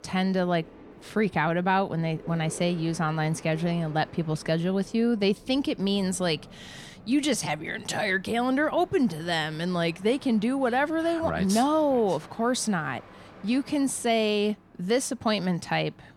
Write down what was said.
tend to like freak out about when they, when I say use online scheduling and let people schedule with you, they think it means like you just have your entire calendar open to them and like they can do whatever they want. Right. No, right. of course not. You can say this appointment type.